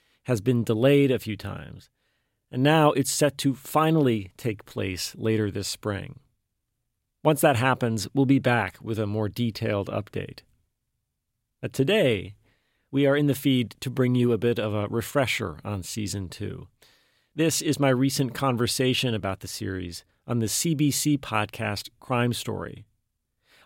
has been delayed a few times, and now it's set to finally take place later this spring. Once that happens, we'll be back with a more detailed update. But today, we are in the feed to bring you a bit of a refresher on Season 2. This is my recent conversation about the series on the CBC podcast Crime Story.